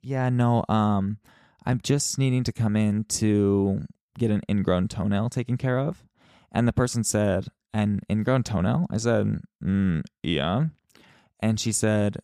yeah, no, um, I'm just needing to come in to get an ingrown toenail taken care of." And the person said, "An ingrown toenail?" I said, mm, "Yeah." And she said,